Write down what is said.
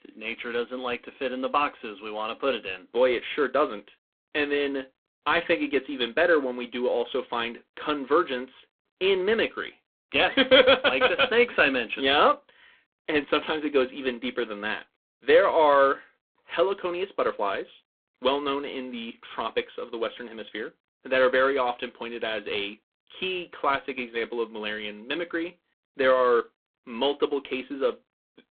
Nature doesn't like to fit in the boxes we want to put it in. Boy, it sure doesn't. And then I think it gets even better when we do also find convergence in mimicry. Yes, like the snakes I mentioned. Yeah, and sometimes it goes even deeper than that. There are Heliconius butterflies, well known in the tropics of the Western Hemisphere, that are very often pointed as a key classic example of Malarian mimicry. There are multiple cases of...